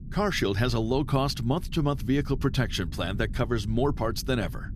CarShield has a low-cost month-to-month vehicle protection plan that covers more parts than ever.